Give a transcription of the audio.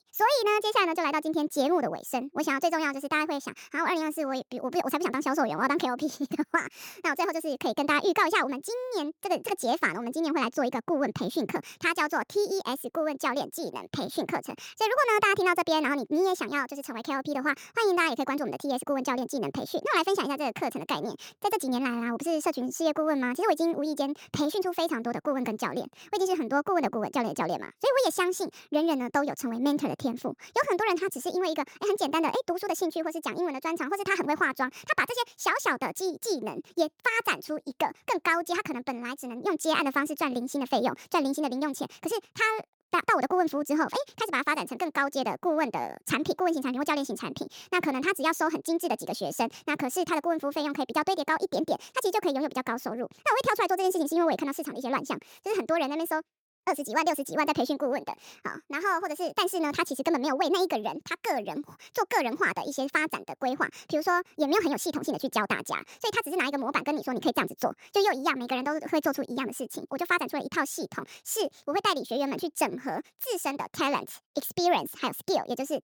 所以呢，接下来呢，就来到今天节目的尾声。我想要最重要的就是大家会想，好、啊，我二零二四，我也比我不，我才不想当销售员，我要当 KOP 的话，那我最后就是可以跟大家预告一下，我们今年这个这个解法呢，我们今年会来做一个顾问培训课，它叫做 TES 顾问教练技能培训课程。所以如果呢，大家听到这边，然后你你也想要就是成为 KOP 的话，欢迎大家也可以关注我们的 TES 顾问教练技能培训。那我来。分享一下这个课程的概念。在这几年来啦，我不是社群事业顾问吗？其实我已经无意间培训出非常多的顾问跟教练。我已经是很多顾问的顾问，教练的教练嘛。所以我也相信，人人呢都有成为 mentor 的天赋。有很多人他只是因为一个诶很简单的诶读书的兴趣，或是讲英文的专长，或是他很会化妆，他把这些小小的技技能也。发展出一个更高阶，他可能本来只能用接案的方式赚零星的费用，赚零星的零用钱。可是他到到我的顾问服务之后，诶，开始把它发展成更高阶的顾问的产品、顾问型产品或教练型产品。那可能他只要收很精致的几个学生，那可是他的顾问服务费用可以比较堆叠高一点点，他其实就可以拥有比较高收入。那我会跳出来做这件事情，是因为我也看到市场的一些乱象，就是很多人那边收。二十几万、六十几万在培训顾问的，好，然后或者是，但是呢，他其实根本没有为那一个人，他个人做个人化的一些发展的规划，比如说也没有很有系统性的去教大家，所以他只是拿一个模板跟你说，你可以这样子做，就又一样，每个人都会做出一样的事情。我就发展出了一套系统，是我会带领学员们去整合自身的 talent。Experience 还有 skill，也就是